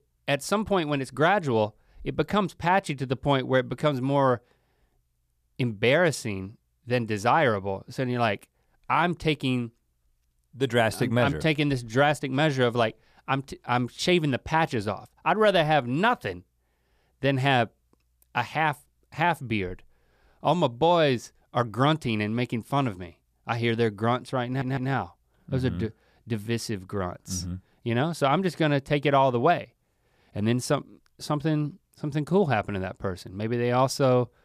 at some point when it's gradual, it becomes patchy to the point where it becomes more embarrassing than desirable. So then you're like, I'm taking. The drastic I'm, measure. I'm taking this drastic measure of like I'm t- I'm shaving the patches off. I'd rather have nothing than have a half half beard. All my boys are grunting and making fun of me. I hear their grunts right now. Those mm-hmm. are d- divisive grunts, mm-hmm. you know. So I'm just gonna take it all the way, and then some, something something cool happened to that person. Maybe they also